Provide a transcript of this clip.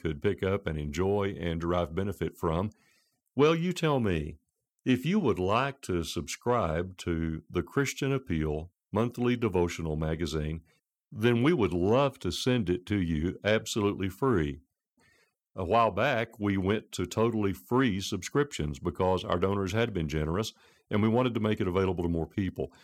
pick up and enjoy and derive benefit from. Well, you tell me, if you would like to subscribe to the Christian Appeal Monthly Devotional Magazine, then we would love to send it to you absolutely free. A while back, we went to totally free subscriptions because our donors had been generous and we wanted to make it available to more people.